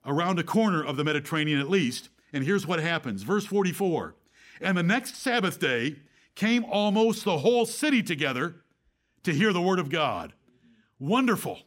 around a corner of the Mediterranean at least. And here's what happens. Verse 44. And the next Sabbath day came almost the whole city together to hear the Word of God. Wonderful.